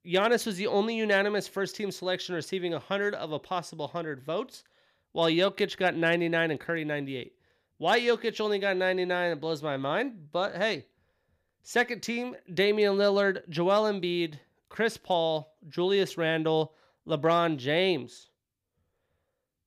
Giannis was the only unanimous first-team selection, receiving hundred of a possible hundred votes, while Jokic got ninety-nine and Curry ninety-eight. Why Jokic only got ninety-nine? It blows my mind. But hey, second team: Damian Lillard, Joel Embiid, Chris Paul, Julius Randle, LeBron James.